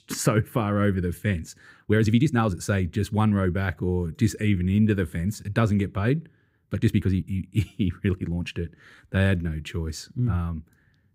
so far over the fence. Whereas if he just nails it, say just one row back or just even into the fence, it doesn't get paid. But just because he he, he really launched it, they had no choice. Mm. Um,